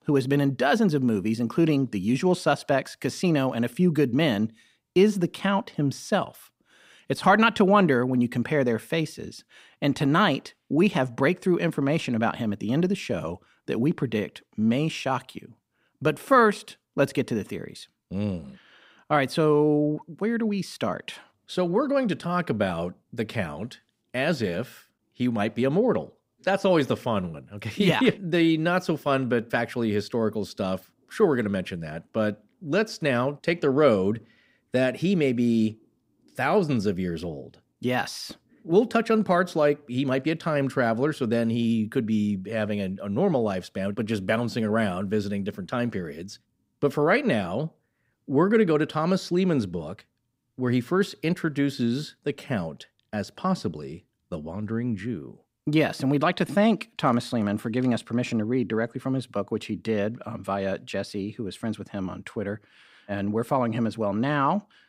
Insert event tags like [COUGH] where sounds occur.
who has been in dozens of movies, including The Usual Suspects, Casino, and A Few Good Men, is the Count himself it's hard not to wonder when you compare their faces and tonight we have breakthrough information about him at the end of the show that we predict may shock you but first let's get to the theories mm. all right so where do we start so we're going to talk about the count as if he might be immortal that's always the fun one okay yeah [LAUGHS] the not so fun but factually historical stuff sure we're going to mention that but let's now take the road that he may be. Thousands of years old. Yes. We'll touch on parts like he might be a time traveler, so then he could be having a, a normal lifespan, but just bouncing around, visiting different time periods. But for right now, we're going to go to Thomas Sleeman's book, where he first introduces the Count as possibly the Wandering Jew. Yes, and we'd like to thank Thomas Sleeman for giving us permission to read directly from his book, which he did um, via Jesse, who was friends with him on Twitter. And we're following him as well now.